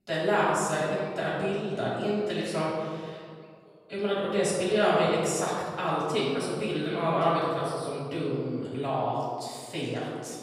läser, inte är bildad, inte liksom... Menar, och Det spelar ju över i exakt allting. alltså Bilden av arbetarklassen som dum, lat, fet.